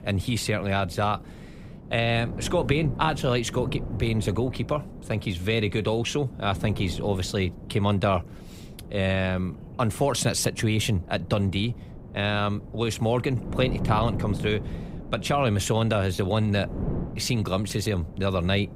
and he certainly adds that. Um, Scott Bain, I actually like Scott Bain's a goalkeeper. I think he's very good also. I think he's obviously came under um unfortunate situation at Dundee. Um, Lewis Morgan, plenty of talent comes through. But Charlie Masonda is the one that I seen glimpses of him the other night,